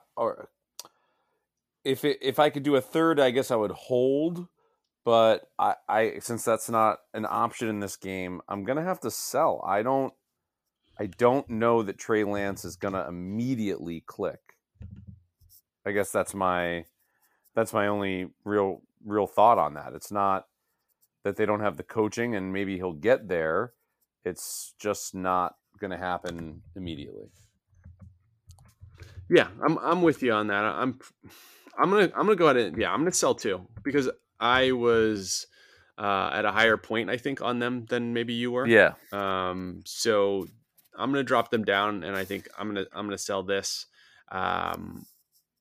or if it, if i could do a third i guess i would hold but I, I since that's not an option in this game i'm gonna have to sell i don't i don't know that trey lance is gonna immediately click i guess that's my that's my only real real thought on that it's not that they don't have the coaching and maybe he'll get there it's just not going to happen immediately. Yeah, I'm, I'm with you on that. I'm I'm gonna I'm gonna go ahead and yeah I'm gonna sell too because I was uh, at a higher point I think on them than maybe you were. Yeah. Um, so I'm gonna drop them down and I think I'm gonna I'm gonna sell this. Um,